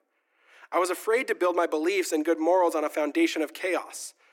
I was afraid to build my beliefs and good morals on a foundation of chaos.